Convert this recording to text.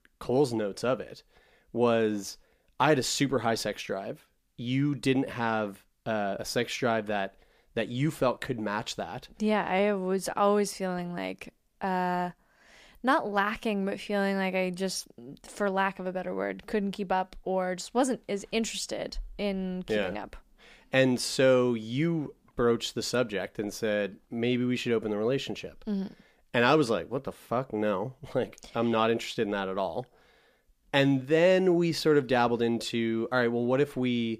Coles notes of it was I had a super high sex drive. You didn't have uh, a sex drive that. That you felt could match that. Yeah, I was always feeling like, uh, not lacking, but feeling like I just, for lack of a better word, couldn't keep up or just wasn't as interested in keeping yeah. up. And so you broached the subject and said, maybe we should open the relationship. Mm-hmm. And I was like, what the fuck? No, like, I'm not interested in that at all. And then we sort of dabbled into all right, well, what if we